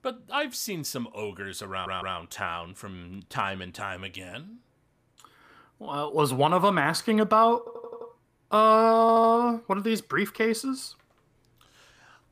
but I've seen some ogres around town from time and time again." Well, was one of them asking about? Uh, what are these, briefcases?